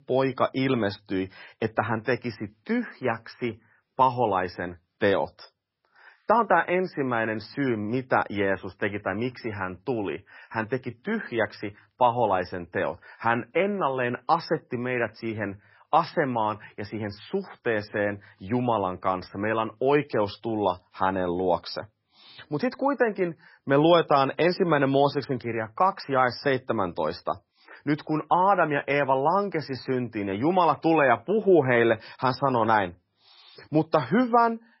poika ilmestyi, että hän tekisi tyhjäksi paholaisen teot. Tämä on tämä ensimmäinen syy, mitä Jeesus teki tai miksi hän tuli. Hän teki tyhjäksi paholaisen teot. Hän ennalleen asetti meidät siihen asemaan ja siihen suhteeseen Jumalan kanssa. Meillä on oikeus tulla hänen luokse. Mutta sitten kuitenkin me luetaan ensimmäinen Mooseksen kirja 2 ja 17. Nyt kun Aadam ja Eeva lankesi syntiin ja Jumala tulee ja puhuu heille, hän sanoo näin. Mutta hyvän